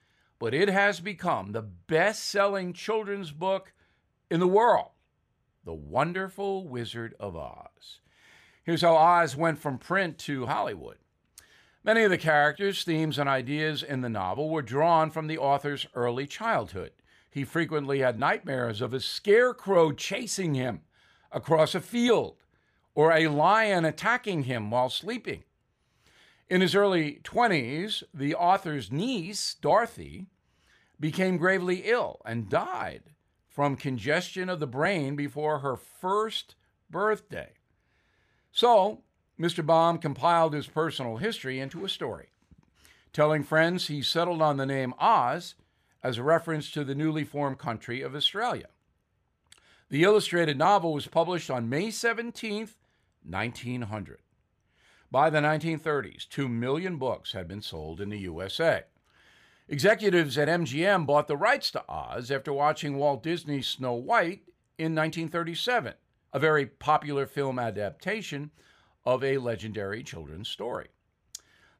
But it has become the best selling children's book in the world The Wonderful Wizard of Oz. Here's how Oz went from print to Hollywood. Many of the characters, themes, and ideas in the novel were drawn from the author's early childhood. He frequently had nightmares of a scarecrow chasing him across a field or a lion attacking him while sleeping. In his early 20s, the author's niece, Dorothy, became gravely ill and died from congestion of the brain before her first birthday. So, Mr. Baum compiled his personal history into a story, telling friends he settled on the name Oz as a reference to the newly formed country of Australia. The illustrated novel was published on May 17, 1900. By the 1930s, two million books had been sold in the USA. Executives at MGM bought the rights to Oz after watching Walt Disney's Snow White in 1937, a very popular film adaptation of a legendary children's story.